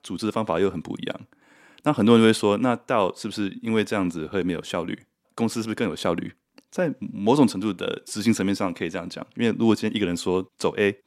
组织的方法又很不一样。那很多人就会说，那 d 是不是因为这样子会没有效率？公司是不是更有效率？在某种程度的执行层面上可以这样讲，因为如果今天一个人说走 A，